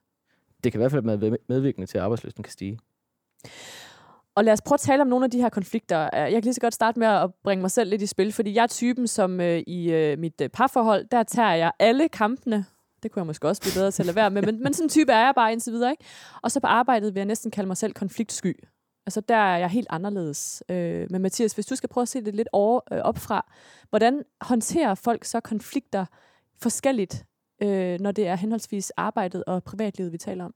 Det kan være i hvert fald med, medvirkende til, at arbejdsløsheden kan stige. Og lad os prøve at tale om nogle af de her konflikter. Jeg kan lige så godt starte med at bringe mig selv lidt i spil, fordi jeg er typen, som i mit parforhold, der tager jeg alle kampene. Det kunne jeg måske også blive bedre til at lade være med, men, men sådan en type er jeg bare indtil videre. Ikke? Og så på arbejdet vil jeg næsten kalde mig selv konfliktsky. Altså der er jeg helt anderledes. Men Mathias, hvis du skal prøve at se det lidt opfra. Hvordan håndterer folk så konflikter forskelligt, når det er henholdsvis arbejdet og privatlivet, vi taler om?